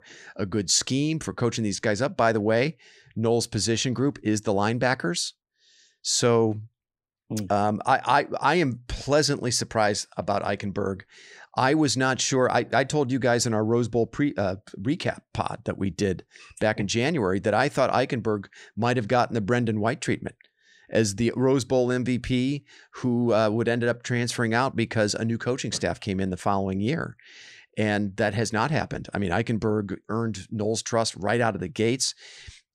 a good scheme for coaching these guys up. By the way, Knowles' position group is the linebackers. So. Mm-hmm. Um, I I I am pleasantly surprised about Eichenberg. I was not sure. I, I told you guys in our Rose Bowl pre uh, recap pod that we did back in January that I thought Eichenberg might have gotten the Brendan White treatment as the Rose Bowl MVP who uh, would end up transferring out because a new coaching staff came in the following year, and that has not happened. I mean, Eichenberg earned Knoll's trust right out of the gates,